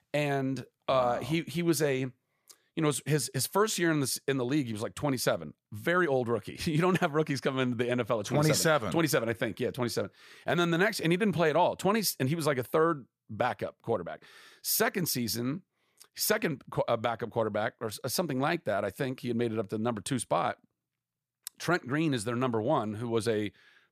and uh, wow. he he was a you know his his first year in the, in the league he was like 27 very old rookie you don't have rookies coming to the nfl at 27 27 i think yeah 27 and then the next and he didn't play at all twenty and he was like a third backup quarterback second season second uh, backup quarterback or something like that i think he had made it up to the number two spot Trent Green is their number one, who was a